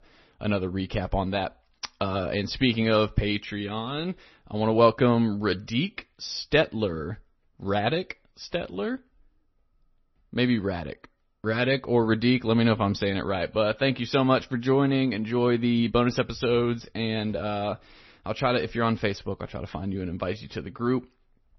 another recap on that. Uh, and speaking of Patreon, I want to welcome Radik Stetler. Radik Stetler, maybe Radik. Radic or Radik, let me know if I'm saying it right. But thank you so much for joining. Enjoy the bonus episodes, and uh, I'll try to. If you're on Facebook, I'll try to find you and invite you to the group.